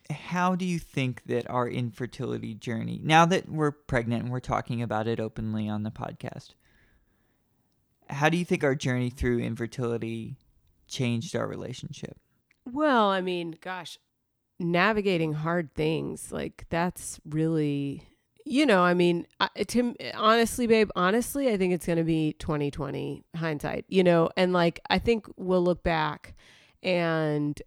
how do you think that our infertility journey now that we're pregnant and we're talking about it openly on the podcast how do you think our journey through infertility changed our relationship? well I mean gosh navigating hard things like that's really you know I mean I, Tim honestly babe honestly I think it's gonna be 2020 hindsight you know and like I think we'll look back and